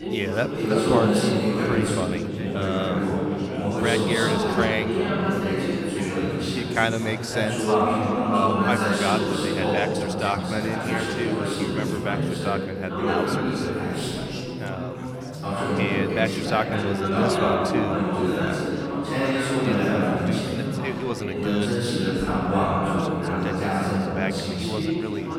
Yeah, that, that part's pretty funny. Uh, Brad Garrett as Krang, it, it kind of makes sense. Uh, I forgot that they had Baxter Stockman in here too. If you remember, Baxter Stockman had the Mousers. Um, right. and Baxter Stockman was in this one too Uh didn't do he wasn't a good person so technically he was a bad guy but he wasn't really